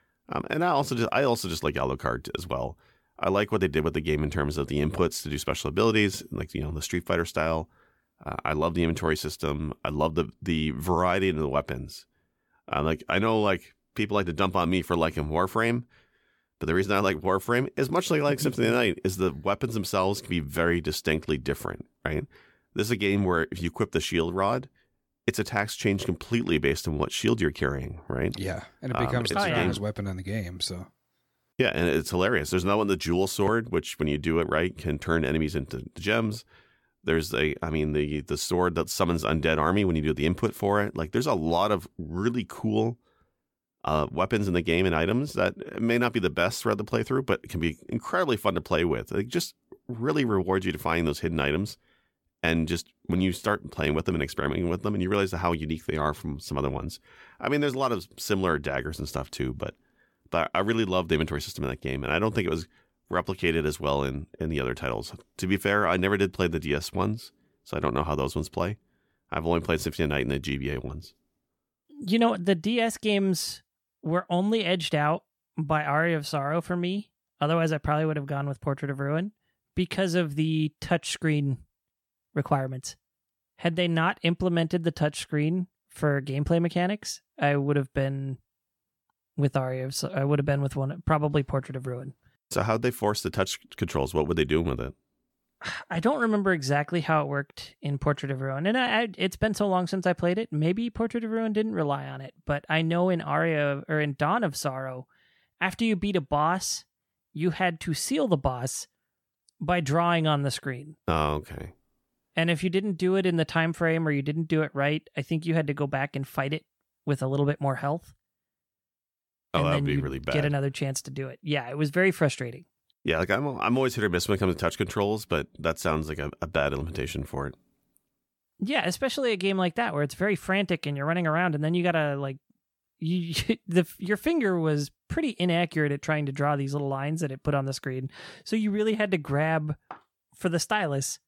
Um, and I also just I also just like card as well. I like what they did with the game in terms of the inputs to do special abilities, like you know the Street Fighter style. Uh, I love the inventory system. I love the, the variety of the weapons. Uh, like I know like people like to dump on me for liking Warframe. But the reason I like Warframe is much like, I like Symphony of the Night is the weapons themselves can be very distinctly different, right? This is a game where if you equip the shield rod, its attacks change completely based on what shield you're carrying, right? Yeah, and it becomes um, strongest weapon in the game, so. Yeah, and it's hilarious. There's another one, the jewel sword, which when you do it right can turn enemies into gems. There's a, I mean, the, the sword that summons undead army when you do the input for it. Like there's a lot of really cool. Uh, weapons in the game and items that may not be the best throughout the playthrough but can be incredibly fun to play with. It just really rewards you to find those hidden items and just when you start playing with them and experimenting with them and you realize how unique they are from some other ones. I mean there's a lot of similar daggers and stuff too but but I really love the inventory system in that game and I don't think it was replicated as well in in the other titles. To be fair, I never did play the DS ones, so I don't know how those ones play. I've only played 66 Night and the GBA ones. You know, the DS games were only edged out by aria of sorrow for me otherwise i probably would have gone with portrait of ruin because of the touchscreen requirements had they not implemented the touchscreen for gameplay mechanics i would have been with aria of S- i would have been with one probably portrait of ruin. so how'd they force the touch controls what were they doing with it. I don't remember exactly how it worked in Portrait of Ruin. And it's been so long since I played it. Maybe Portrait of Ruin didn't rely on it. But I know in Aria or in Dawn of Sorrow, after you beat a boss, you had to seal the boss by drawing on the screen. Oh, okay. And if you didn't do it in the time frame or you didn't do it right, I think you had to go back and fight it with a little bit more health. Oh, that would be really bad. Get another chance to do it. Yeah, it was very frustrating. Yeah, like I'm, I'm always hit or miss when it comes to touch controls, but that sounds like a, a bad implementation for it. Yeah, especially a game like that where it's very frantic and you're running around, and then you gotta like, you, the your finger was pretty inaccurate at trying to draw these little lines that it put on the screen, so you really had to grab for the stylus